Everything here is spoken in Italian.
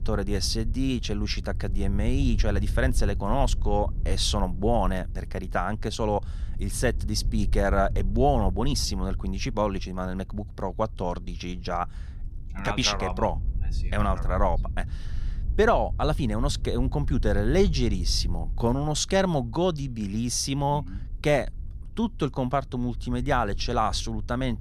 DSD, c'è l'uscita HDMI. Cioè, le differenze le conosco e sono buone, per carità. Anche solo il set di speaker è buono, buonissimo nel 15 pollici, ma nel MacBook Pro 14. Già capisce roba. che è pro. Eh sì, è, è un'altra, un'altra roba. roba. Eh. Però, alla fine, è sch- un computer leggerissimo con uno schermo godibilissimo mm-hmm. che tutto il comparto multimediale ce l'ha